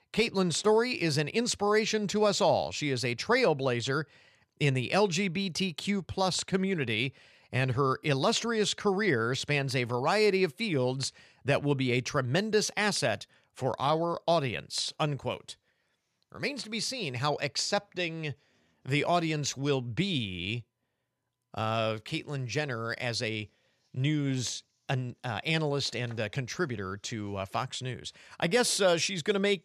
Caitlyn's story is an inspiration to us all. She is a trailblazer in the LGBTQ+ community, and her illustrious career spans a variety of fields that will be a tremendous asset for our audience." Unquote. Remains to be seen how accepting the audience will be uh Caitlyn Jenner as a news an, uh, analyst and uh, contributor to uh, Fox News. I guess uh, she's going to